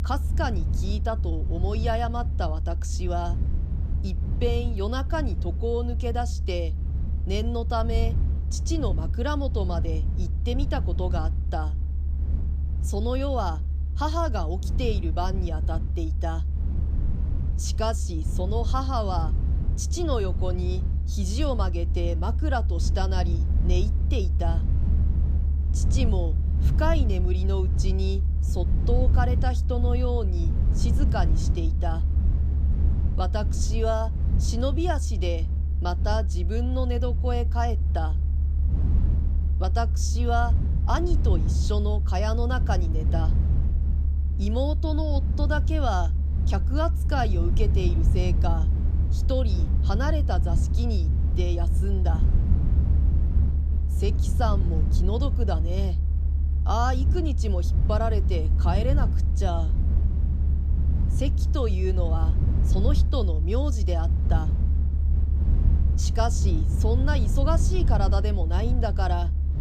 かすかに聞いたと思い誤った私は、一ん夜中に床を抜け出して念のため父の枕元まで行ってみたことがあった。その夜は母が起きている晩にあたっていた。しかしその母は父の横に肘を曲げて枕と下なり寝入っていた。父も深い眠りのうちにそっと置かれた人のように静かにしていた。私は忍び足でまた自分の寝床へ帰った。私は兄と一緒の蚊帳の中に寝た。妹の夫だけは客扱いを受けているせいか、一人離れた座敷に行って休んだ。関さんも気の毒だね。ああ、幾日も引っ張られて帰れなくっちゃ。関というのは、その人の苗字であった。しかし、そんな忙しい体でもないんだから